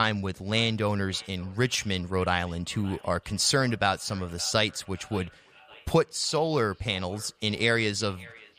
with landowners in Richmond, Rhode Island, who are concerned about some of the sites which would. Put solar panels in areas of